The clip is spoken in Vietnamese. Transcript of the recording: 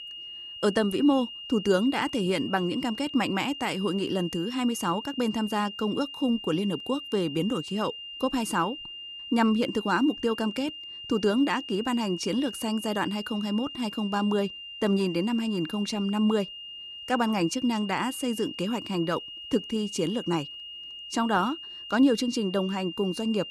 Ở tầm vĩ mô, Thủ tướng đã thể hiện bằng những cam kết mạnh mẽ tại hội nghị lần thứ 26 các bên tham gia công ước khung của Liên hợp quốc về biến đổi khí hậu, COP26, nhằm hiện thực hóa mục tiêu cam kết. Thủ tướng đã ký ban hành chiến lược xanh giai đoạn 2021-2030, tầm nhìn đến năm 2050. Các ban ngành chức năng đã xây dựng kế hoạch hành động thực thi chiến lược này. Trong đó, có nhiều chương trình đồng hành cùng doanh nghiệp